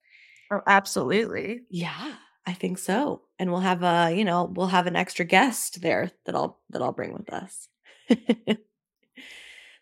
oh absolutely yeah i think so and we'll have a you know we'll have an extra guest there that i'll that i'll bring with us